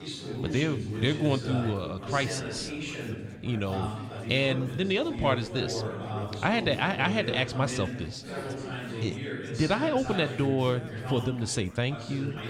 but they're they're going through a, a crisis you know and then the other part is this i had to i, I had to ask myself this it, did i open that door for them to say thank you